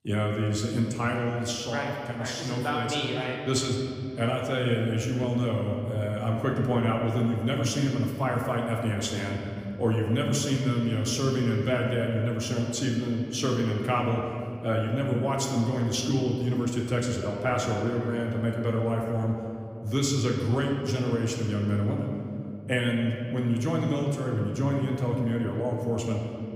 you know these entitled, soft right. kind of right. snowflakes. This is about me, right? This is, and I will tell you, as you well know, uh, I'm quick to point out. Well, then you've never seen them in a firefight in Afghanistan, or you've never seen them, you know, serving in Baghdad. You've never ser- seen them serving in Kabul. Uh, you've never watched them going to school at the University of Texas at El Paso or Rio Grande to make a better life for them. This is a great generation of young men and women. And when you join the military, when you join the intel community or law enforcement,